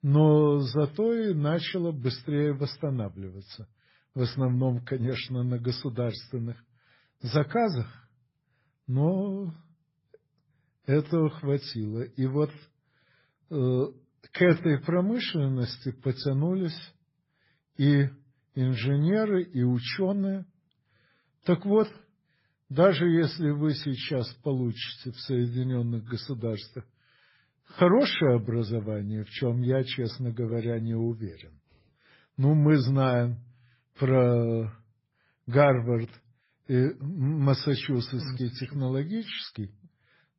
но зато и начала быстрее восстанавливаться. В основном, конечно, на государственных заказах, но этого хватило. И вот к этой промышленности потянулись и инженеры, и ученые. Так вот, даже если вы сейчас получите в соединенных государствах хорошее образование, в чем я, честно говоря, не уверен, ну, мы знаем про Гарвард и массачусетский Массачусет.